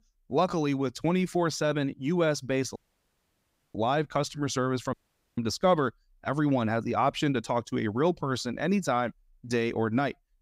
Luckily, with 24 7 US based live customer service from Discover, everyone has the option to talk to a real person anytime, day or night.